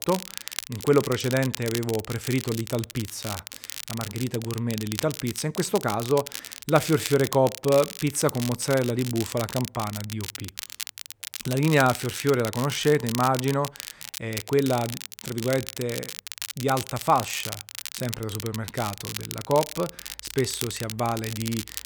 In quello precedente avevo preferito l'Ital Pizza, la margherita gourmet dell'Ital Pizza, in questo caso la Fiorfiore Coop, pizza con mozzarella di bufala campana DOP. La linea Fiorfiore la conoscete, immagino, è quella tra virgolette, di alta fascia, sempre da supermercato, della Cop. spesso si avvale di